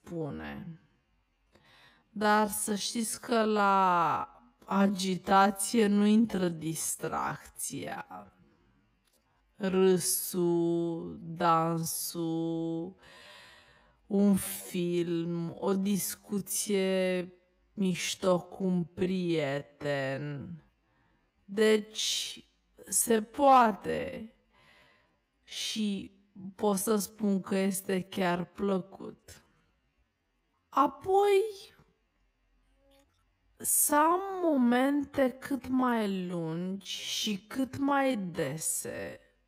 Dar să știți că la agitație nu intră distracția. Râsul, dansul, un film, o discuție mișto cu un prieten. Deci, se poate și pot să spun că este chiar plăcut. Apoi, să am momente cât mai lungi și cât mai dese